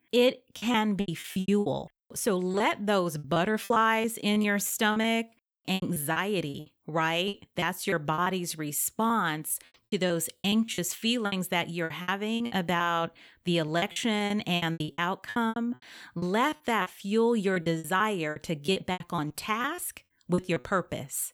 it can be fuel. So let those butterflies in your stomach, anxiety, right? That's your body's response to those anxious feelings that you're having about the election and the outcome. Let that fuel your desire to get back on task with your purpose.